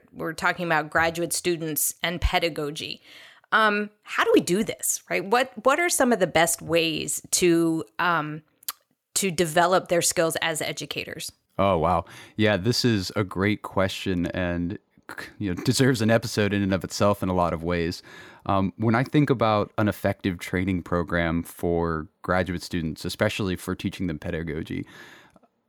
we're talking about graduate students and pedagogy, um, how do we do this right what what are some of the best ways to um, to develop their skills as educators oh wow yeah this is a great question and you know deserves an episode in and of itself in a lot of ways um, when i think about an effective training program for graduate students especially for teaching them pedagogy